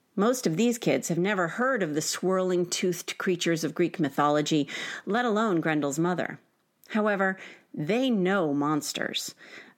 Most of these kids have never heard of the swirling toothed creatures of Greek mythology, let alone Grendel's mother. However, they know monsters.